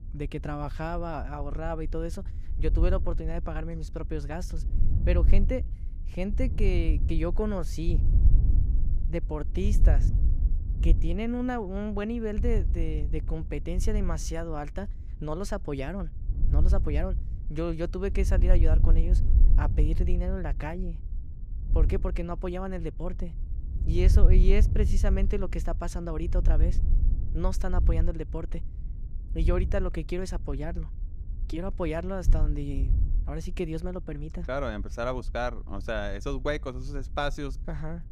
de que trabajaba, ahorraba y todo eso, yo tuve la oportunidad de pagarme mis propios gastos. Pero gente, gente que, que yo conocí, deportistas, que tienen una, un buen nivel de, de, de competencia demasiado alta, no los apoyaron, no los apoyaron. Yo, yo tuve que salir a ayudar con ellos a pedir dinero en la calle. ¿Por qué? Porque no apoyaban el deporte. Y eso, y es precisamente lo que está pasando ahorita otra vez. No están apoyando el deporte. Y yo ahorita lo que quiero es apoyarlo. Quiero apoyarlo hasta donde, ahora sí que Dios me lo permita. Claro, empezar a buscar, o sea, esos huecos, esos espacios Ajá.